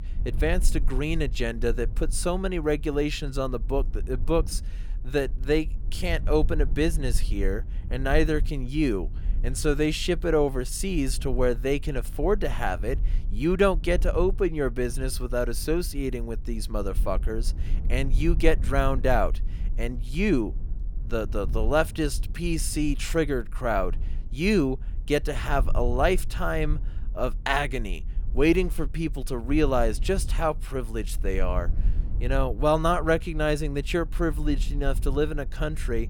advanced a green agenda that put so many regulations on the book that, uh, books that they can't open a business here, and neither can you. and so they ship it overseas to where they can afford to have it. you don't get to open your business without associating with these motherfuckers. and you get drowned out. and you. The the, the leftist PC triggered crowd. You get to have a lifetime of agony waiting for people to realize just how privileged they are. You know, while not recognizing that you're privileged enough to live in a country